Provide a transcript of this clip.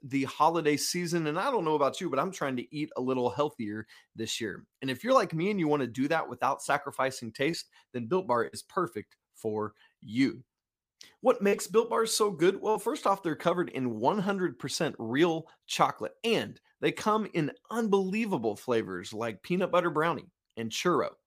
the holiday season. And I don't know about you, but I'm trying to eat a little healthier this year. And if you're like me and you want to do that without sacrificing taste, then Built Bar is perfect for you. What makes Built Bar so good? Well, first off, they're covered in 100% real chocolate and they come in unbelievable flavors like peanut butter brownie and churro.